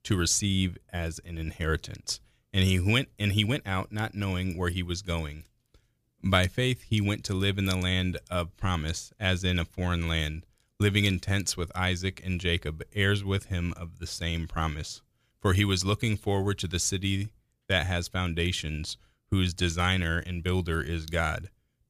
to receive as an inheritance. And he went and he went out not knowing where he was going. By faith he went to live in the land of promise, as in a foreign land, living in tents with Isaac and Jacob, heirs with him of the same promise. For he was looking forward to the city that has foundations whose designer and builder is God